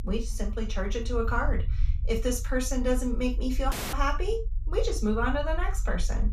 we just simply charge it to a card. If this person doesn't make me feel happy, we just move on to the next person.